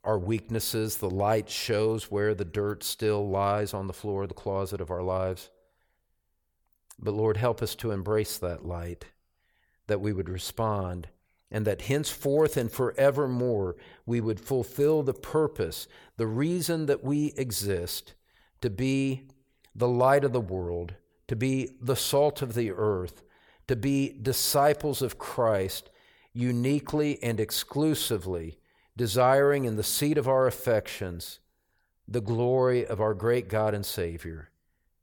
our weaknesses. The light shows where the dirt still lies on the floor of the closet of our lives. But Lord, help us to embrace that light, that we would respond, and that henceforth and forevermore we would fulfill the purpose, the reason that we exist to be the light of the world, to be the salt of the earth, to be disciples of Christ, uniquely and exclusively, desiring in the seat of our affections the glory of our great God and Savior.